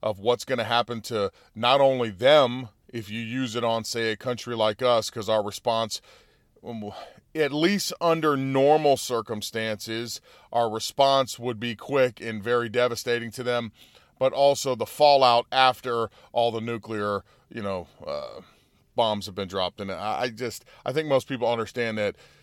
of what's going to happen to not only them if you use it on, say, a country like us, because our response. When we'll, at least under normal circumstances our response would be quick and very devastating to them but also the fallout after all the nuclear you know uh, bombs have been dropped and i just i think most people understand that